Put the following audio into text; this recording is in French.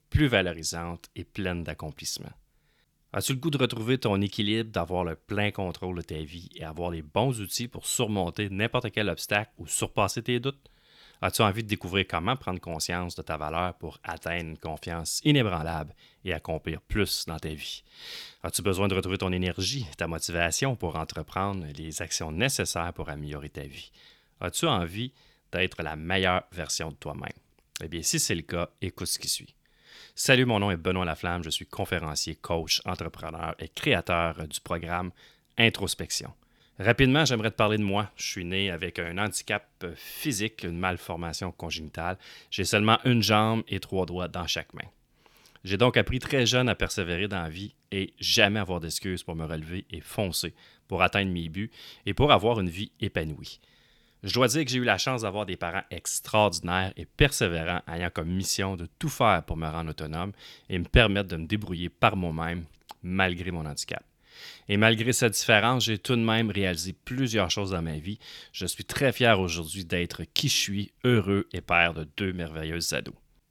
plus valorisante et pleine d'accomplissements. As-tu le goût de retrouver ton équilibre, d'avoir le plein contrôle de ta vie et avoir les bons outils pour surmonter n'importe quel obstacle ou surpasser tes doutes As-tu envie de découvrir comment prendre conscience de ta valeur pour atteindre une confiance inébranlable et accomplir plus dans ta vie? As-tu besoin de retrouver ton énergie, ta motivation pour entreprendre les actions nécessaires pour améliorer ta vie? As-tu envie d'être la meilleure version de toi-même? Eh bien, si c'est le cas, écoute ce qui suit. Salut, mon nom est Benoît Laflamme, je suis conférencier, coach, entrepreneur et créateur du programme Introspection. Rapidement, j'aimerais te parler de moi. Je suis né avec un handicap physique, une malformation congénitale. J'ai seulement une jambe et trois doigts dans chaque main. J'ai donc appris très jeune à persévérer dans la vie et jamais avoir d'excuses pour me relever et foncer, pour atteindre mes buts et pour avoir une vie épanouie. Je dois dire que j'ai eu la chance d'avoir des parents extraordinaires et persévérants ayant comme mission de tout faire pour me rendre autonome et me permettre de me débrouiller par moi-même malgré mon handicap. Et malgré cette différence, j'ai tout de même réalisé plusieurs choses dans ma vie. Je suis très fier aujourd'hui d'être qui je suis, heureux et père de deux merveilleuses ados.